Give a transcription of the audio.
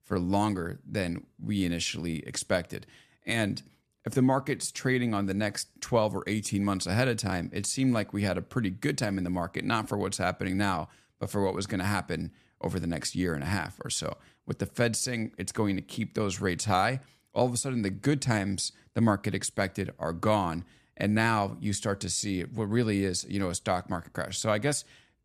for longer than we initially expected. And if the market's trading on the next 12 or 18 months ahead of time, it seemed like we had a pretty good time in the market, not for what's happening now, but for what was gonna happen over the next year and a half or so with the fed saying it's going to keep those rates high all of a sudden the good times the market expected are gone and now you start to see what really is you know a stock market crash so i